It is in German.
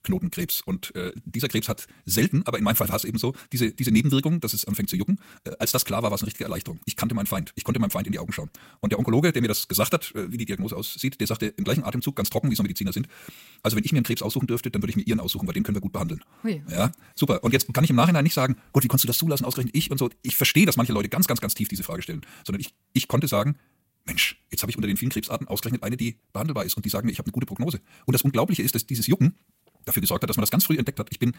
und äh, dieser Krebs hat selten, aber in meinem Fall war es eben so, diese diese Nebenwirkung, dass es anfängt zu jucken. Äh, als das klar war, war es eine richtige Erleichterung. Ich kannte meinen Feind. Ich konnte meinem Feind in die Augen schauen. Und der Onkologe, der mir das gesagt hat, äh, wie die Diagnose aussieht, der sagte im gleichen Atemzug ganz trocken, wie so Mediziner sind. Also wenn ich mir einen Krebs aussuchen dürfte, dann würde ich mir ihren aussuchen, weil den können wir gut behandeln. Hui. Ja, super. Und jetzt kann ich im Nachhinein nicht sagen, Gott, wie konntest du das zulassen, ausgerechnet ich und so. Ich verstehe, dass manche Leute ganz, ganz, ganz tief diese Frage stellen. Sondern ich, ich konnte sagen, Mensch, jetzt habe ich unter den vielen Krebsarten ausgerechnet eine, die behandelbar ist. Und die sagen mir, ich habe eine gute Prognose. Und das Unglaubliche ist, dass dieses Jucken dafür gesorgt hat, dass man das ganz früh entdeckt hat. Ich bin